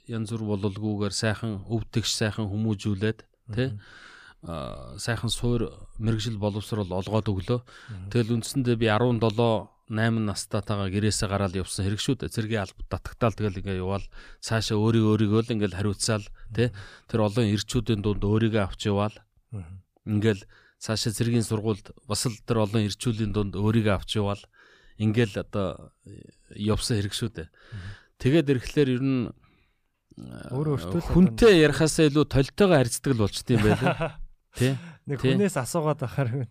янзүр боллгүйгээр сайхан өвтгэж сайхан хүмүүжүүлээд тийм а сайхан суур мэрэгжил боловсруулал олгоод төгөл үндсэндээ би 17 8 настай тагаа гэрээсээ гарал явсан хэрэгшүүд зэргийн албад татгатал тэгэл ингэ яваал цаашаа өөрийн өөригөө л ингэл хариуцаал тий тэр олон ирчүүдийн дунд өөрийгөө авч яваал ингэл цаашаа зэргийн сургуулд бослоо тэр олон ирчүүлийн дунд өөрийгөө авч яваал ингэл одоо явсан хэрэгшүүд тегээд ирэхлэр ер нь хүнтэй ярахаас илүү толттойгоо арддаг болчд юм байлээ Тийх нэг хүнээс асуугаад бахагд.